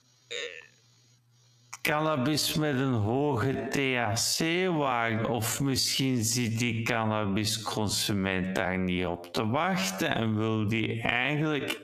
Cannabis met een hoge THC-waarde, of misschien zit die cannabisconsument daar niet op te wachten en wil die, eigenlijk,